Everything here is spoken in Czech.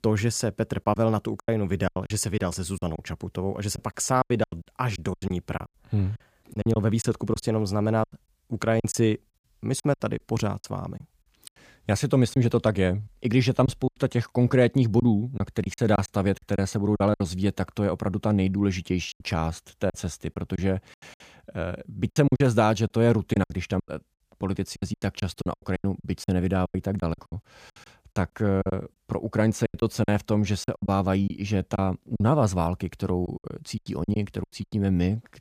to, že se Petr Pavel na tu Ukrajinu vydal, že se vydal se Zuzanou Čaputovou a že se pak sám vydal až do Dnipra, nemělo ve výsledku prostě jenom znamenat, Ukrajinci, my jsme tady pořád s vámi. Já si to myslím, že to tak je. I když je tam spousta těch konkrétních bodů, na kterých se dá stavět, které se budou dále rozvíjet, tak to je opravdu ta nejdůležitější část té cesty, protože byť se může zdát, že to je rutina, když tam politici jezdí tak často na Ukrajinu, byť se nevydávají tak daleko, tak. Pro Ukrajince je to cené v tom, že se obávají, že ta únava z války, kterou cítí oni, kterou cítíme my,